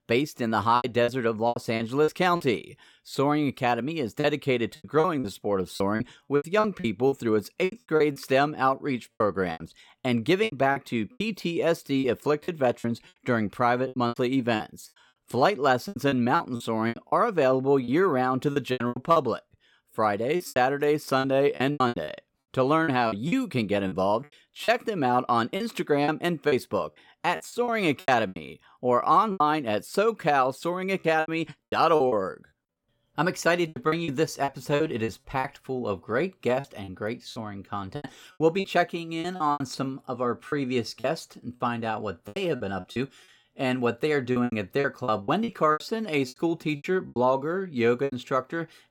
based in the high desert of Los Angeles County. Soaring Academy is dedicated to growing the sport of soaring with young people through its eighth grade STEM outreach programs and giving back to PTSD afflicted veterans during private monthly events. Flight lessons and mountain soaring are available year round to the general public. Friday, Saturday, Sunday, and Monday. To learn how you can get involved, check them out on Instagram and Facebook at Soaring Academy or online at SoCalSoaringAcademy.org. I'm excited to bring you this episode. It is packed full of great guests and great soaring content. We'll be checking in on some of our previous guests and find out what they have been up to. And what they are doing at their club. Wendy Carson, a school teacher, blogger, yoga instructor,